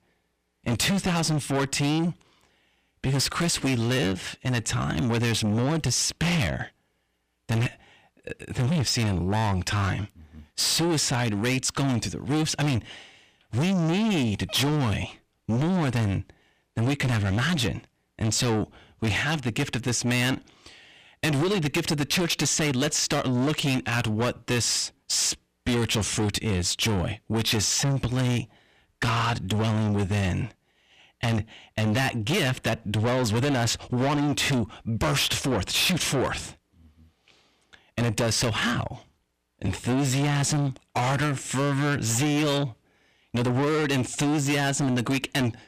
in 2014 because chris we live in a time where there's more despair than than we have seen in a long time mm-hmm. suicide rates going to the roofs i mean we need joy more than than we could ever imagine. And so we have the gift of this man and really the gift of the church to say let's start looking at what this spiritual fruit is, joy, which is simply God dwelling within. And and that gift that dwells within us wanting to burst forth, shoot forth. And it does so how? Enthusiasm, ardor, fervor, zeal, you know, the word enthusiasm in the Greek and